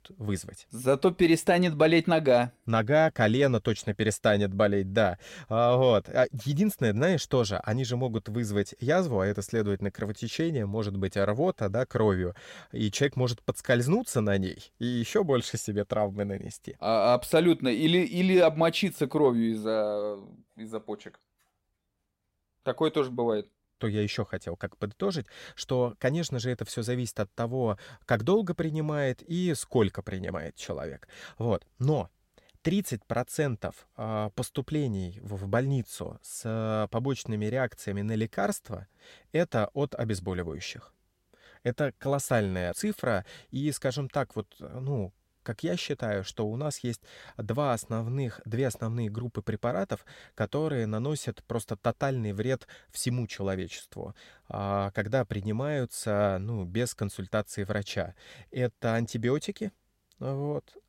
вызвать. Зато перестанет болеть нога. Нога, колено точно перестанет болеть, да. А, вот. а единственное, знаешь, что же? Они же могут вызвать язву, а это следует на кровотечение, может быть рвота да, кровью. И человек может подскользнуться на ней и еще больше себе травмы нанести. А, абсолютно. Или, или обмочиться кровью из-за, из-за почек. Такое тоже бывает что я еще хотел как подытожить, что, конечно же, это все зависит от того, как долго принимает и сколько принимает человек. Вот. Но 30% поступлений в больницу с побочными реакциями на лекарства — это от обезболивающих. Это колоссальная цифра, и, скажем так, вот, ну, как я считаю, что у нас есть два основных, две основные группы препаратов, которые наносят просто тотальный вред всему человечеству, когда принимаются, ну, без консультации врача. Это антибиотики, вот,